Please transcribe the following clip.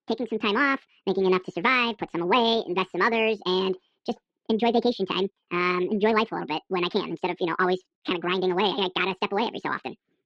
taking some time off. Making enough to survive, put some away, invest some others, and just enjoy vacation time. Um, enjoy life a little bit when I can, instead of you know always kind of grinding away. I, I gotta step away every so often.